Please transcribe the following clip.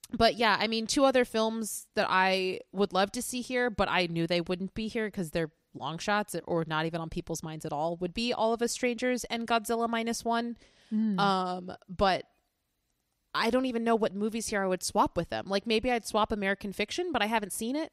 but yeah, I mean, two other films that I would love to see here, but I knew they wouldn't be here cause they're long shots or not even on people's minds at all would be all of us strangers and Godzilla minus mm. one. Um, but. I don't even know what movies here I would swap with them. Like maybe I'd swap American Fiction, but I haven't seen it.